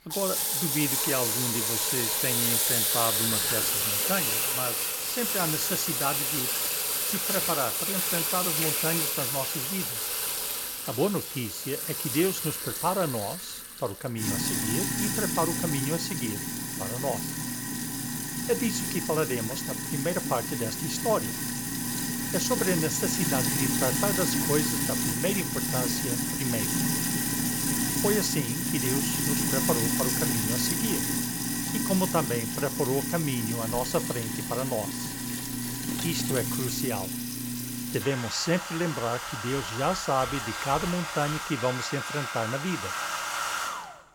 Agora duvido que algum de vocês tenha enfrentado uma dessas montanhas, mas sempre a necessidade de se preparar para enfrentar as montanhas nas nossas vidas. A boa notícia é que Deus nos prepara a nós para o caminho a seguir e prepara o caminho a seguir para nós. É disso que falaremos na primeira parte desta história. É sobre a necessidade de tratar das coisas da primeira importância, primeiro. Foi assim que Deus nos preparou para o caminho a seguir e como também preparou o caminho à nossa frente para nós. Isto é crucial. Devemos sempre lembrar que Deus já sabe de cada montanha que vamos enfrentar na vida.